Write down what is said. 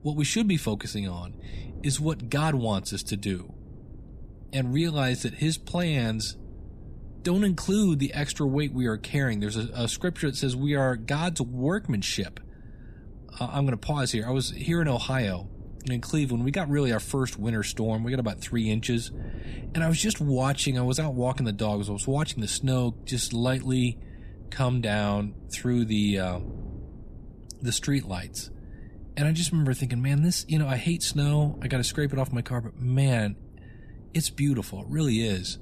what we should be focusing on is what god wants us to do and realize that his plans don't include the extra weight we are carrying there's a, a scripture that says we are god's workmanship uh, i'm going to pause here i was here in ohio in cleveland we got really our first winter storm we got about three inches and i was just watching i was out walking the dogs i was watching the snow just lightly come down through the uh, the streetlights. And I just remember thinking, man, this, you know, I hate snow. I got to scrape it off my car, but Man, it's beautiful. It really is.